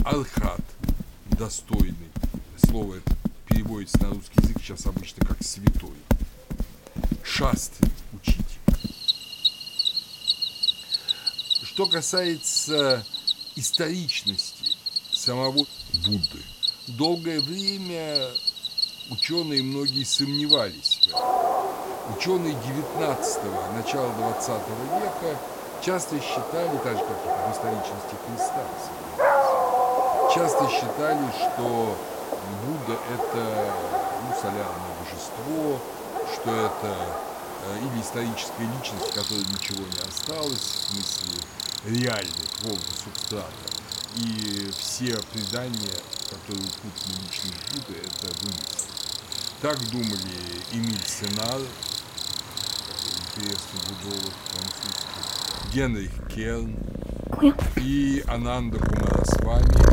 Архат, достойный, слово это переводится на русский язык сейчас обычно как святой, Шастый учитель. Что касается историчности самого Будды, долгое время ученые многие сомневались в этом. Ученые 19 начала 20 века часто считали, так же, как и в историчности Христа сомневались, Часто считали, что Будда – это ну, солярное божество, что это э, или историческая личность, которой ничего не осталось, в смысле реальной какого-то субстрата, и все предания, в которые укутана личность Будды – это вымысел. Так думали Эмиль Сенар, такой интересный будолог французский, Генрих Керн и Ананда Кумарасвами,